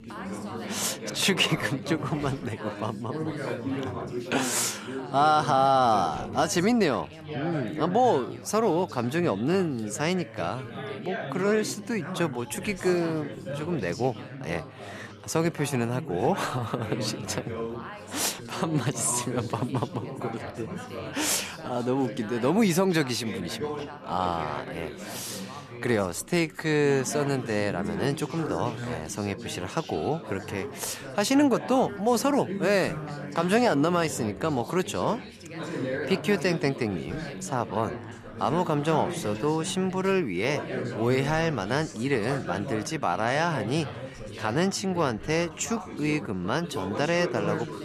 축기금 조금만 내고 밥만 먹고 온다. 아하. 아, 재밌네요. 음, 아, 뭐, 서로 감정이 없는 사이니까. 뭐, 그럴 수도 있죠. 뭐, 축기금 조금 내고, 아, 예. 성의 표시는 하고, 식장. 밥 맛있으면 밥만 먹고 온다. 아, 너무 웃긴데 너무 이성적이신 분이십니다. 아, 예. 그래요, 스테이크 썼는데 라면은 조금 더 성의 표시를 하고, 그렇게 하시는 것도, 뭐, 서로, 예, 감정이 안 남아있으니까, 뭐, 그렇죠. p q 땡땡님 4번. 아무 감정 없어도 신부를 위해 오해할 만한 일은 만들지 말아야 하니, 가는 친구한테 축의금만 전달해달라고